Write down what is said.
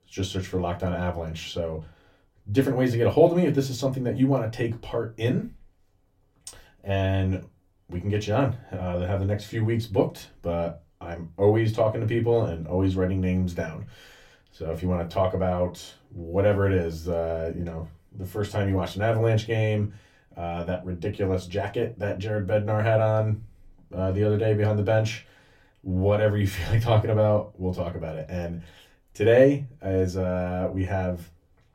Just search for lockdown avalanche. So, different ways to get a hold of me if this is something that you want to take part in, and we can get you on. Uh, they have the next few weeks booked, but I'm always talking to people and always writing names down. So, if you want to talk about whatever it is, uh, you know, the first time you watched an avalanche game, uh, that ridiculous jacket that Jared Bednar had on uh, the other day behind the bench, whatever you feel like talking about, we'll talk about it and. Today is, uh, we have